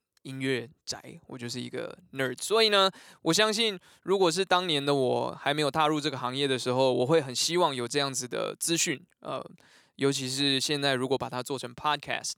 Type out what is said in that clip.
音乐宅，我就是一个 nerd，所以呢，我相信如果是当年的我还没有踏入这个行业的时候，我会很希望有这样子的资讯，呃，尤其是现在如果把它做成 podcast，